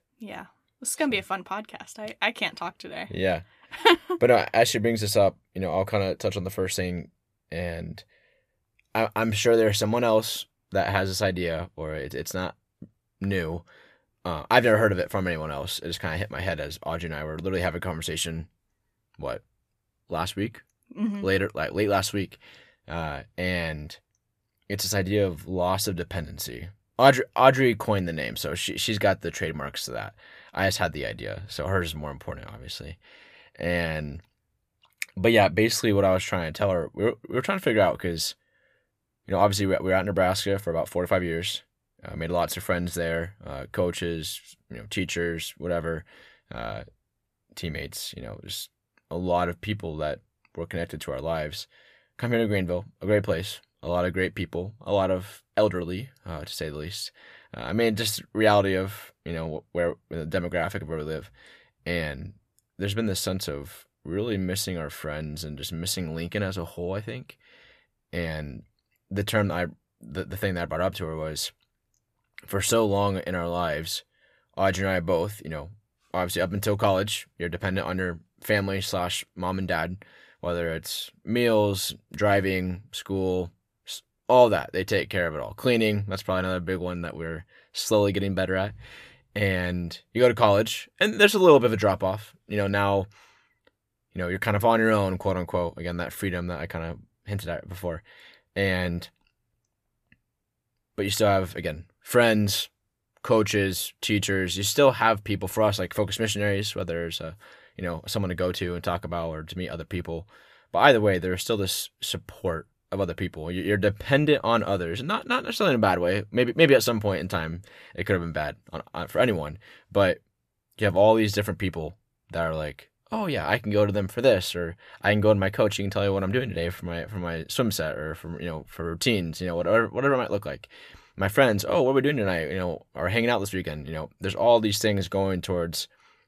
Yeah. This is going to be a fun podcast. I, I can't talk today. Yeah. But no, as she brings this up, you know, I'll kind of touch on the first thing. And I, I'm sure there's someone else that has this idea, or it, it's not new. Uh, I've never heard of it from anyone else. It just kind of hit my head as Audrey and I were literally having a conversation, what, last week? Mm-hmm. Later, like late last week. Uh, and it's this idea of loss of dependency. Audrey, Audrey coined the name, so she, she's got the trademarks to that. I just had the idea. So hers is more important, obviously. And, but yeah, basically what I was trying to tell her, we were, we were trying to figure out because, you know, obviously we are were in Nebraska for about four to five years. I uh, made lots of friends there uh, coaches, you know, teachers, whatever, uh, teammates, you know, just a lot of people that were connected to our lives. Come here to Greenville, a great place, a lot of great people, a lot of elderly, uh, to say the least. Uh, I mean, just reality of, you know, where the demographic of where we live. And there's been this sense of really missing our friends and just missing Lincoln as a whole, I think. And the term that I, the, the thing that brought up to her was for so long in our lives, Audrey and I both, you know, obviously up until college, you're dependent on your family slash mom and dad, whether it's meals, driving, school, all that. They take care of it all. Cleaning, that's probably another big one that we're slowly getting better at. And you go to college, and there's a little bit of a drop off, you know. Now, you know, you're kind of on your own, quote unquote. Again, that freedom that I kind of hinted at before, and but you still have again friends, coaches, teachers. You still have people for us, like focus missionaries, whether it's a you know someone to go to and talk about or to meet other people. But either way, there's still this support of other people. You're dependent on others not, not necessarily in a bad way. Maybe, maybe at some point in time it could have been bad for anyone, but you have all these different people that are like, Oh yeah, I can go to them for this. Or I can go to my coach. and can tell you what I'm doing today for my, for my swim set or from, you know, for routines, you know, whatever, whatever it might look like my friends, Oh, what are we doing tonight? You know, or hanging out this weekend. You know, there's all these things going towards